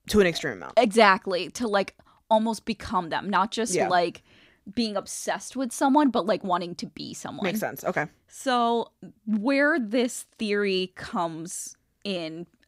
to an extreme amount exactly to like almost become them not just yeah. like being obsessed with someone but like wanting to be someone makes sense okay so where this theory comes in